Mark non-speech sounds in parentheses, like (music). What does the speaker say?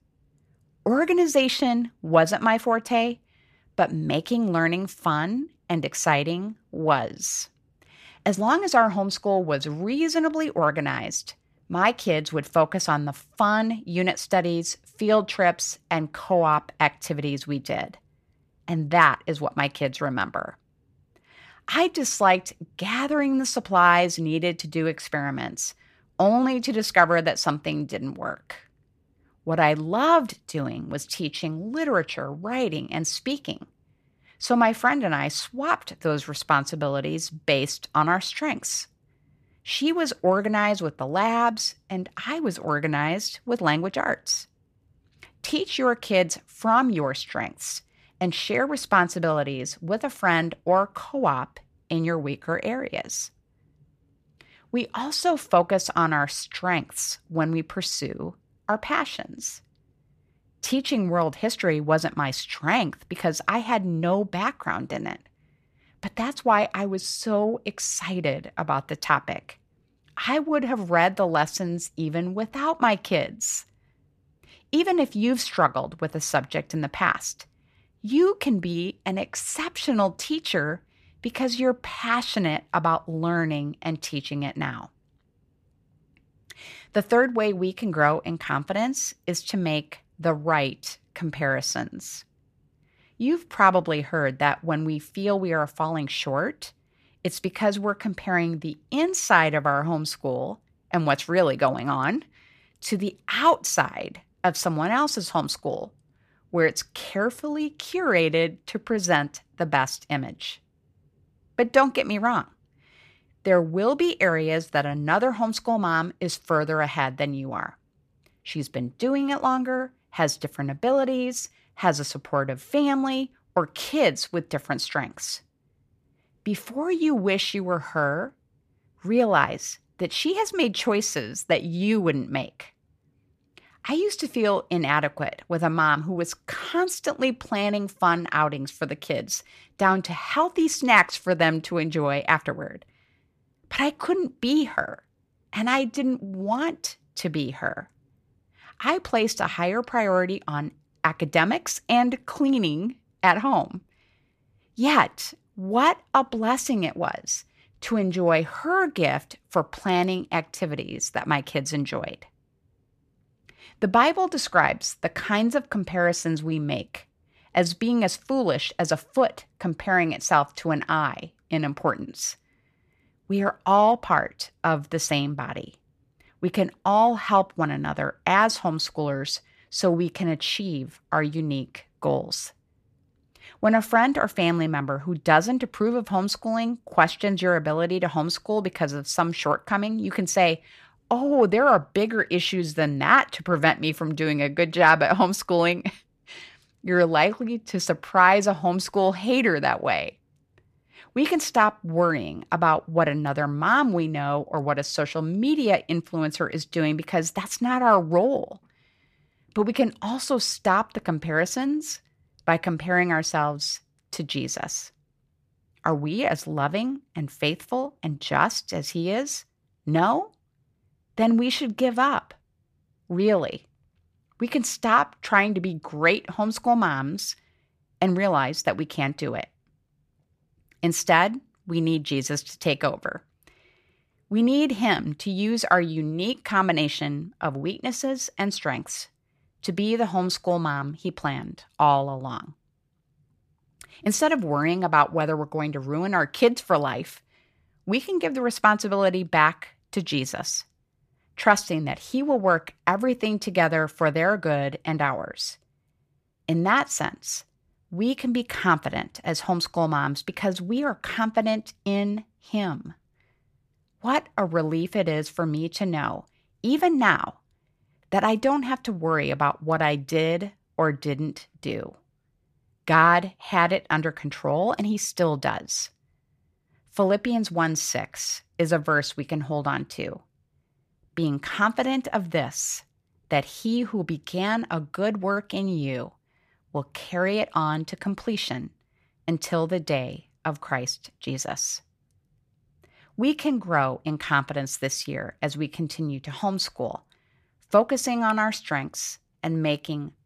Organization wasn't my forte, but making learning fun and exciting was. As long as our homeschool was reasonably organized, my kids would focus on the fun unit studies, field trips, and co op activities we did. And that is what my kids remember. I disliked gathering the supplies needed to do experiments only to discover that something didn't work. What I loved doing was teaching literature, writing, and speaking. So my friend and I swapped those responsibilities based on our strengths. She was organized with the labs, and I was organized with language arts. Teach your kids from your strengths and share responsibilities with a friend or co op in your weaker areas. We also focus on our strengths when we pursue our passions. Teaching world history wasn't my strength because I had no background in it. But that's why I was so excited about the topic. I would have read the lessons even without my kids. Even if you've struggled with a subject in the past, you can be an exceptional teacher because you're passionate about learning and teaching it now. The third way we can grow in confidence is to make the right comparisons. You've probably heard that when we feel we are falling short, it's because we're comparing the inside of our homeschool and what's really going on to the outside of someone else's homeschool, where it's carefully curated to present the best image. But don't get me wrong, there will be areas that another homeschool mom is further ahead than you are. She's been doing it longer. Has different abilities, has a supportive family, or kids with different strengths. Before you wish you were her, realize that she has made choices that you wouldn't make. I used to feel inadequate with a mom who was constantly planning fun outings for the kids, down to healthy snacks for them to enjoy afterward. But I couldn't be her, and I didn't want to be her. I placed a higher priority on academics and cleaning at home. Yet, what a blessing it was to enjoy her gift for planning activities that my kids enjoyed. The Bible describes the kinds of comparisons we make as being as foolish as a foot comparing itself to an eye in importance. We are all part of the same body. We can all help one another as homeschoolers so we can achieve our unique goals. When a friend or family member who doesn't approve of homeschooling questions your ability to homeschool because of some shortcoming, you can say, Oh, there are bigger issues than that to prevent me from doing a good job at homeschooling. (laughs) You're likely to surprise a homeschool hater that way. We can stop worrying about what another mom we know or what a social media influencer is doing because that's not our role. But we can also stop the comparisons by comparing ourselves to Jesus. Are we as loving and faithful and just as he is? No? Then we should give up. Really. We can stop trying to be great homeschool moms and realize that we can't do it. Instead, we need Jesus to take over. We need him to use our unique combination of weaknesses and strengths to be the homeschool mom he planned all along. Instead of worrying about whether we're going to ruin our kids for life, we can give the responsibility back to Jesus, trusting that he will work everything together for their good and ours. In that sense, we can be confident as homeschool moms because we are confident in Him. What a relief it is for me to know, even now, that I don't have to worry about what I did or didn't do. God had it under control and He still does. Philippians 1 6 is a verse we can hold on to. Being confident of this, that He who began a good work in you, Will carry it on to completion until the day of Christ Jesus. We can grow in confidence this year as we continue to homeschool, focusing on our strengths and making